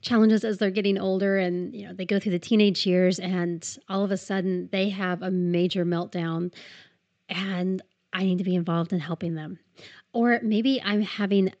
challenges as they're getting older and you know they go through the teenage years and all of a sudden they have a major meltdown and i need to be involved in helping them or maybe i'm having